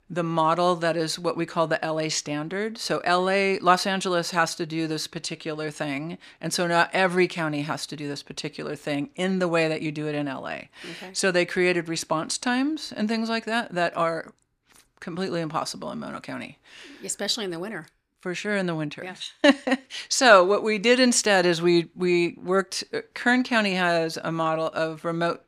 the model that is what we call the LA standard. So, LA, Los Angeles has to do this particular thing. And so, not every county has to do this particular thing in the way that you do it in LA. Okay. So, they created response times and things like that that are completely impossible in Mono County, especially in the winter for sure in the winter. Yes. so, what we did instead is we we worked Kern County has a model of remote